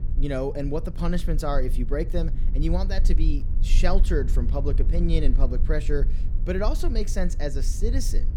you know, and what the punishments are if you break them. And you want that to be sheltered from public opinion and public pressure. But it also makes sense as a citizen,